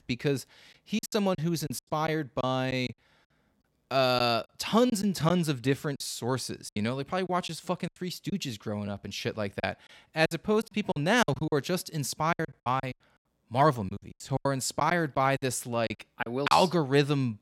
because he's someone who's inspired by uh, tons and tons of different sources. You know, they probably watches fucking Three Stooges growing up and shit like that, as opposed to people now who are just inspired by Marvel movies, who are inspired by this like I will algorithm.